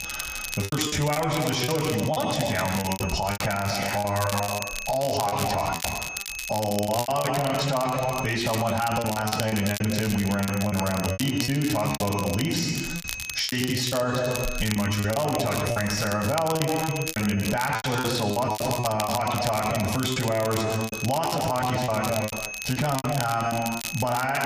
The first two hours of the show, if you want to download the podcast, yeah. are all hockey talk. A lot of Canucks talk based on what happened last night in Edmonton. We ran, went around the league too, talked about the Leafs, shaky start. In Montreal, we talked to Frank Saravali, Brendan Batchelor. So lots of uh, hockey talk in the first two hours. Lots of hockey talk to come. Um, but I,